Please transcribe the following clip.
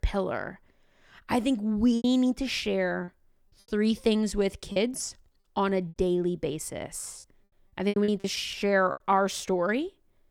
pillar. I think we need to share three things with kids on a daily basis. I think we need to share our story.